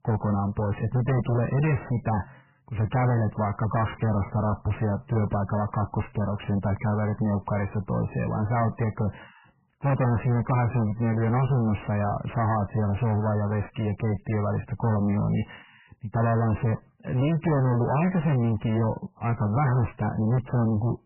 kokonaan pois, että nyt ei tule edes sitä kun sä kävelet vaikka kaksi kerrosta rappusia työpaikalla kakkoskerrokseen tai kävelet neukkarista toiseen, vaan sä oot kotona siinä 84 asunnossa ja sahat siellä sohva ja veski ja keittiö välistä kolmioon, niin, niin, tavallaan se liike on ollut aikaisemminkin jo aika vähäistä, niin nyt se on niin kuin